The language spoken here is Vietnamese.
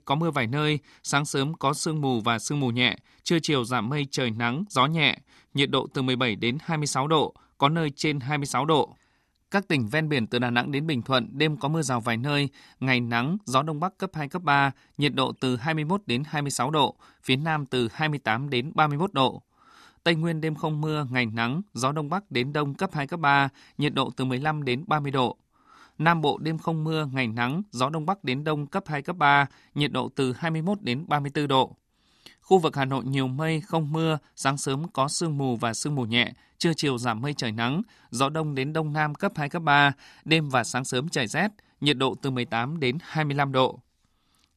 có mưa vài nơi, sáng sớm có sương mù và sương mù nhẹ, trưa chiều giảm mây trời nắng, gió nhẹ, nhiệt độ từ 17 đến 26 độ, có nơi trên 26 độ. Các tỉnh ven biển từ Đà Nẵng đến Bình Thuận đêm có mưa rào vài nơi, ngày nắng, gió đông bắc cấp 2, cấp 3, nhiệt độ từ 21 đến 26 độ, phía nam từ 28 đến 31 độ. Tây Nguyên đêm không mưa, ngày nắng, gió đông bắc đến đông cấp 2, cấp 3, nhiệt độ từ 15 đến 30 độ. Nam Bộ đêm không mưa, ngày nắng, gió đông bắc đến đông cấp 2, cấp 3, nhiệt độ từ 21 đến 34 độ. Khu vực Hà Nội nhiều mây không mưa, sáng sớm có sương mù và sương mù nhẹ, trưa chiều giảm mây trời nắng, gió đông đến đông nam cấp 2 cấp 3, đêm và sáng sớm trời rét, nhiệt độ từ 18 đến 25 độ.